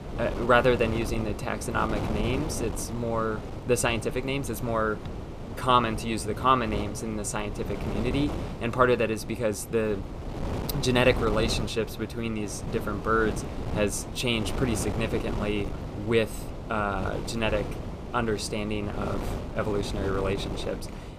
uh, rather than using the taxonomic names, it's more, the scientific names, it's more common to use the common names in the scientific community. And part of that is because the genetic relationships between these different birds has changed pretty significantly with uh, genetic understanding of evolutionary relationships.